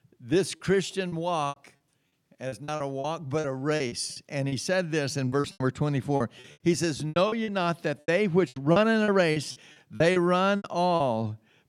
this Christian walk. As not a walk, but a race. And he said this in verse number 24. He says, Know ye not that they which run in a race, they run all,